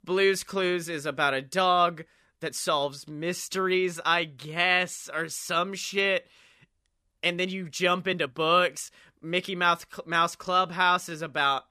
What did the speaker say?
Blues Clues is about a dog that solves mysteries, I guess, or some shit. And then you jump into books. Mickey Mouse Cl- Mouse Clubhouse is about